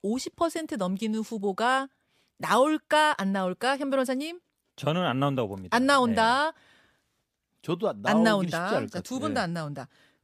50% 넘기는 후보가 나올까 안 나올까 현변호사님? 저는 안 나온다고 봅니다. 안, 안 나온다. 네. 저도 안, 안 쉽지 나온다. 그러니까 두분도안 네. 나온다.